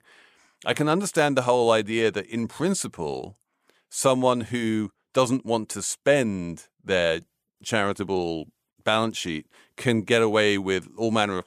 I can understand the whole idea that, in principle, someone who doesn't want to spend their charitable balance sheet can get away with all manner of